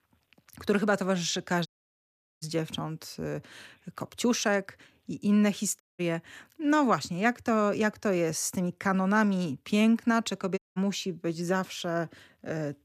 Które chyba towarzyszy każdej z dziewcząt, Kopciuszek i inne historie. No właśnie, jak to, jak to jest z tymi kanonami piękna, czy kobieta musi być zawsze